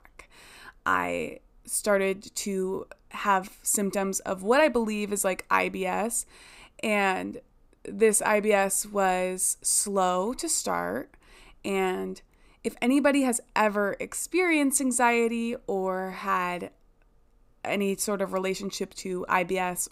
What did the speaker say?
I started to have symptoms of what I believe is like IBS, and this IBS was slow to start. And if anybody has ever experienced anxiety or had any sort of relationship to IBS